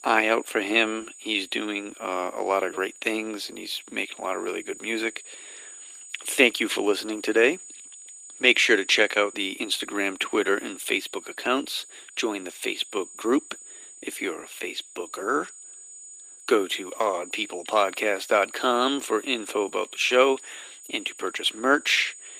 eye out for him. He's doing uh, a lot of great things and he's making a lot of really good music. Thank you for listening today. Make sure to check out the Instagram, Twitter, and Facebook accounts. Join the Facebook group if you're a Facebooker. Go to oddpeoplepodcast.com for info about the show and to purchase merch.